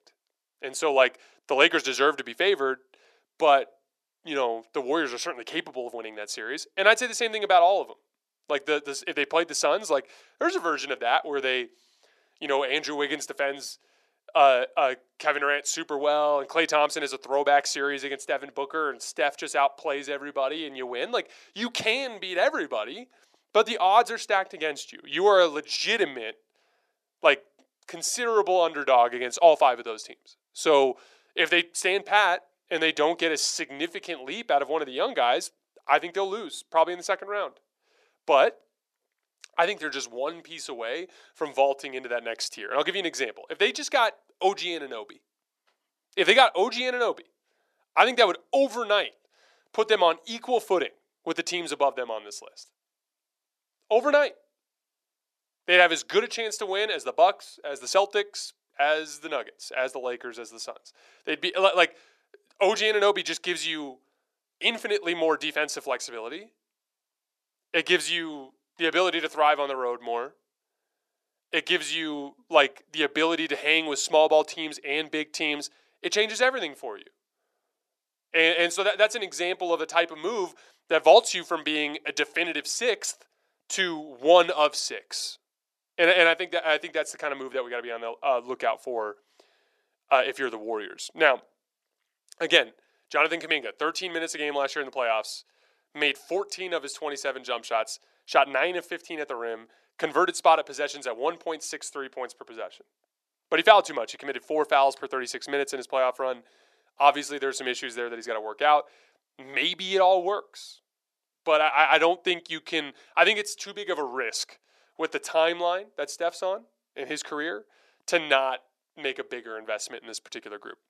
And so, like, the Lakers deserve to be favored, but, you know, the Warriors are certainly capable of winning that series. And I'd say the same thing about all of them. Like, the, the, if they played the Suns, like, there's a version of that where they, you know, Andrew Wiggins defends – uh, uh, Kevin Durant super well, and Clay Thompson is a throwback series against Devin Booker, and Steph just outplays everybody, and you win. Like, you can beat everybody, but the odds are stacked against you. You are a legitimate, like, considerable underdog against all five of those teams. So, if they stand pat and they don't get a significant leap out of one of the young guys, I think they'll lose probably in the second round. But I think they're just one piece away from vaulting into that next tier. And I'll give you an example: if they just got OG Ananobi, if they got OG Ananobi, I think that would overnight put them on equal footing with the teams above them on this list. Overnight, they'd have as good a chance to win as the Bucks, as the Celtics, as the Nuggets, as the Lakers, as the Suns. They'd be like OG Ananobi just gives you infinitely more defensive flexibility. It gives you. The ability to thrive on the road more. It gives you like the ability to hang with small ball teams and big teams. It changes everything for you. And, and so that that's an example of the type of move that vaults you from being a definitive sixth to one of six. And, and I think that I think that's the kind of move that we got to be on the uh, lookout for uh, if you're the Warriors. Now, again, Jonathan Kaminga, thirteen minutes a game last year in the playoffs, made fourteen of his twenty-seven jump shots. Shot 9 of 15 at the rim. Converted spot at possessions at 1.63 points per possession. But he fouled too much. He committed four fouls per 36 minutes in his playoff run. Obviously, there are some issues there that he's got to work out. Maybe it all works. But I, I don't think you can – I think it's too big of a risk with the timeline that Steph's on in his career to not make a bigger investment in this particular group.